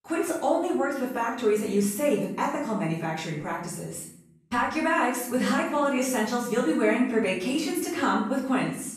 Quince only works with factories that use safe and ethical manufacturing practices. Pack your bags with high-quality essentials you'll be wearing for vacations to come with Quince.